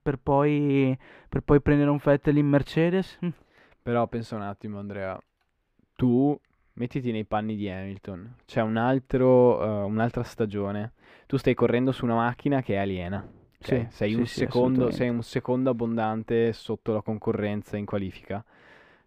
per poi per poi prendere un Vettel in Mercedes. Però pensa un attimo, Andrea. Tu mettiti nei panni di Hamilton. C'è un altro uh, un'altra stagione. Tu stai correndo su una macchina che è aliena. Okay? sì, sei, sì, un sì secondo, sei un secondo abbondante sotto la concorrenza in qualifica.